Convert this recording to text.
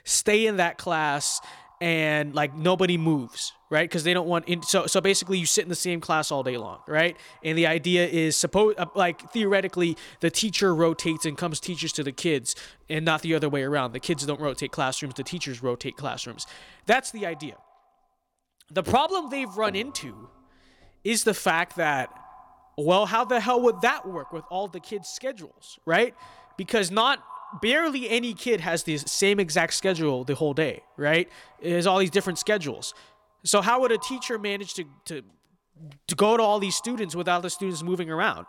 stay in that class and like nobody moves right because they don't want in so so basically you sit in the same class all day long right and the idea is suppose like theoretically the teacher rotates and comes teachers to the kids and not the other way around the kids don't rotate classrooms the teachers rotate classrooms that's the idea the problem they've run into is the fact that well how the hell would that work with all the kids schedules right because not Barely any kid has the same exact schedule the whole day, right? There's all these different schedules. So, how would a teacher manage to, to, to go to all these students without the students moving around